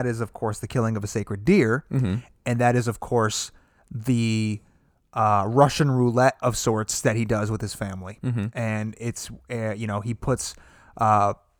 is of course the killing of a sacred deer, mm-hmm. and that is of course the uh, Russian roulette of sorts that he does with his family, mm-hmm. and it's uh, you know he puts uh,